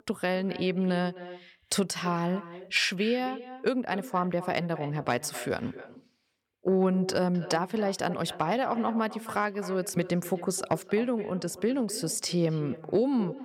Ebene total schwer, irgendeine Form der Veränderung herbeizuführen. Und ähm, da vielleicht an euch beide auch nochmal die Frage, so jetzt mit dem Fokus auf Bildung und das Bildungssystem, um